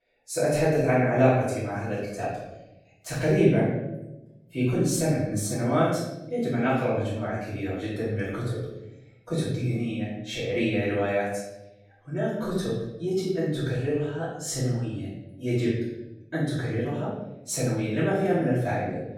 سأتحدث عن علاقتي مع هذا الكتاب. تقريبا في كل سنة من السنوات يجب ان اقرأ مجموعة كبيرة جدا من الكتب. كتب دينية، شعرية، روايات. هناك كتب يجب ان تكررها سنويا. يجب ان تكررها سنوية لما فيها من الفائدة،